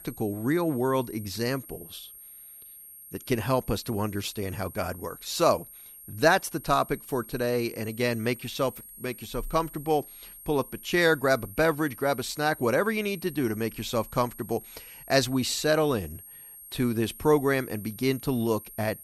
real world examples that can help us to understand how god works so that's the topic for today and again make yourself make yourself comfortable pull up a chair grab a beverage grab a snack whatever you need to do to make yourself comfortable as we settle in to this program and begin to look at